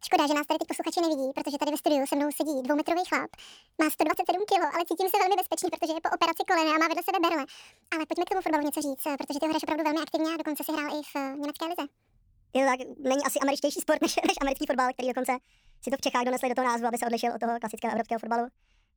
Škoda, že nás tady teď posluchači nevidí, protože tady ve studiu se mnou sedí dvoumetrový chlap. Má 127 kilo, ale cítím se velmi bezpečně, protože je po operaci kolene a má vedle sebe berle. Ale pojďme k tomu fotbalu něco říct, protože ty ho hraješ opravdu velmi aktivně a dokonce si hrál i v německé lize je to tak, není asi američtější sport než, než, americký fotbal, který dokonce si to v Čechách donesli do toho názvu, aby se odlišil od toho klasického evropského fotbalu.